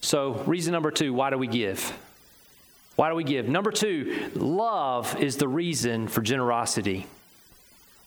So, reason number two why do we give? Why do we give? Number two, love is the reason for generosity.